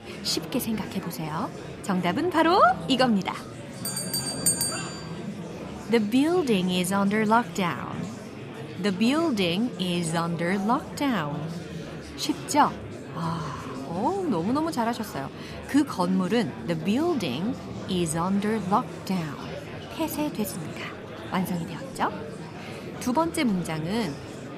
쉽게 생각해 보세요. 정답은 바로 이겁니다. The building is under lockdown. The building is under lockdown. 쉽죠? 아, 오, 너무너무 잘하셨어요. 그 건물은 The building is under lockdown. 폐쇄 됐습니다. 완성이 되었죠? 두 번째 문장은